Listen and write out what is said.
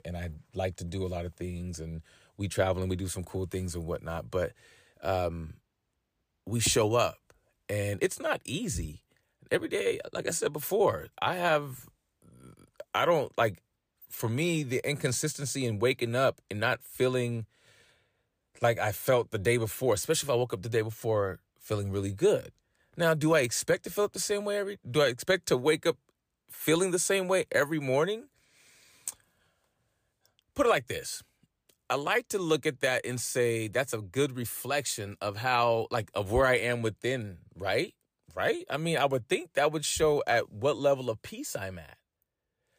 and I like to do a lot of things and we travel and we do some cool things and whatnot, but um, we show up and it's not easy. Every day, like I said before, I have, I don't like, for me, the inconsistency in waking up and not feeling like i felt the day before especially if i woke up the day before feeling really good now do i expect to feel up the same way every do i expect to wake up feeling the same way every morning put it like this i like to look at that and say that's a good reflection of how like of where i am within right right i mean i would think that would show at what level of peace i'm at